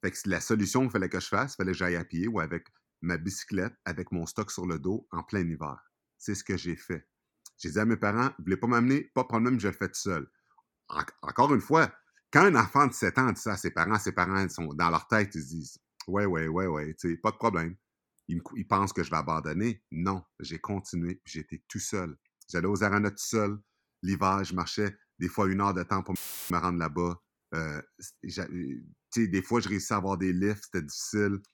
Fait que la solution qu'il fallait que je fasse, il fallait que j'aille à pied ou ouais, avec ma bicyclette, avec mon stock sur le dos en plein hiver. C'est ce que j'ai fait. J'ai dit à mes parents, vous voulez pas m'amener, pas de problème, je vais le fais tout seul. En- Encore une fois, quand un enfant de 7 ans dit ça à ses parents, ses parents, sont dans leur tête, ils disent, ouais, ouais, ouais, ouais, tu pas de problème. Ils, cou- ils pensent que je vais abandonner. Non, j'ai continué, j'étais tout seul. J'allais aux arenas tout seul. L'hiver, je marchais, des fois une heure de temps pour me rendre là-bas. Euh, j'a- T'sais, des fois, je réussissais à avoir des lifts, c'était difficile.